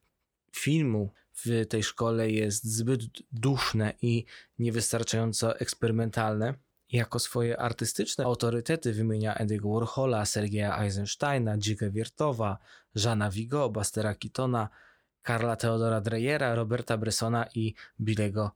filmu w tej szkole jest zbyt duszne i niewystarczająco eksperymentalne. Jako swoje artystyczne autorytety wymienia Ediego Warhola, Sergiego Eisensteina, Dziga Wirtowa, Jana Vigo, Bastera Keatona, Karla Teodora Dreyer'a, Roberta Bressona i Bilego